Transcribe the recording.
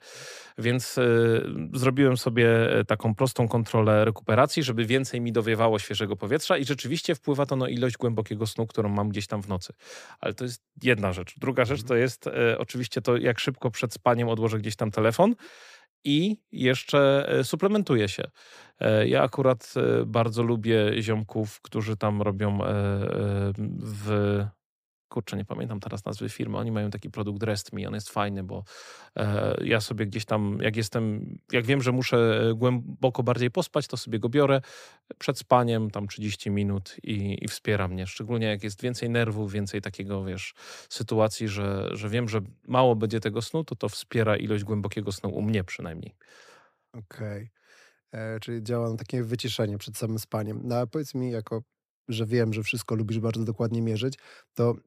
Więc y, zrobiłem sobie taką prostą kontrolę rekuperacji, żeby więcej mi dowiewało świeżego powietrza i rzeczywiście wpływa to na ilość głębokiego snu, którą mam gdzieś tam w nocy. Ale to jest jedna rzecz. Druga rzecz mhm. to jest y, oczywiście to, jak szybko przed spaniem odłożę gdzieś tam telefon. I jeszcze suplementuje się. Ja akurat bardzo lubię ziomków, którzy tam robią w. Kurczę, nie pamiętam teraz nazwy firmy. Oni mają taki produkt Restmi. On jest fajny, bo e, ja sobie gdzieś tam, jak jestem, jak wiem, że muszę głęboko bardziej pospać, to sobie go biorę przed spaniem, tam 30 minut i, i wspiera mnie. Szczególnie jak jest więcej nerwów, więcej takiego, wiesz, sytuacji, że, że wiem, że mało będzie tego snu, to to wspiera ilość głębokiego snu u mnie, przynajmniej. Okej. Okay. Czyli działa na takie wyciszenie przed samym spaniem. No powiedz mi jako. Że wiem, że wszystko lubisz bardzo dokładnie mierzyć, to